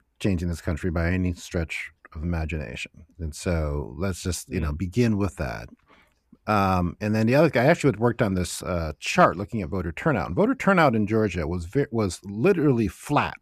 changing this country by any stretch of imagination, and so let's just you know begin with that. Um, and then the other, guy I actually had worked on this uh, chart looking at voter turnout. And voter turnout in Georgia was vi- was literally flat